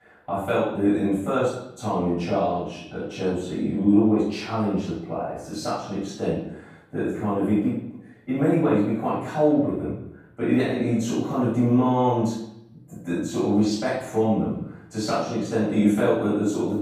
I felt that in the first time in charge at Chelsea, he would always challenge the players to such an extent that the kind of he'd be. In many ways, he'd be quite cold with them, but he'd sort of kind of demand the, the sort of respect from them to such an extent that you felt that the sort of the,